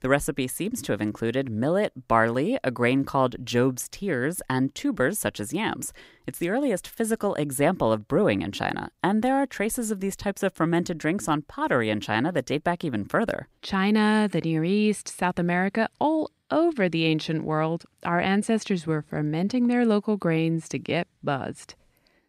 The recipe seems to have included millet, barley, a grain called Job's tears, and tubers such as yams. It's the earliest physical example of brewing in China. And there are traces of these types of fermented drinks on pottery in China that date back even further. China, the Near East, South America, all over the ancient world, our ancestors were fermenting their local grains to get buzzed.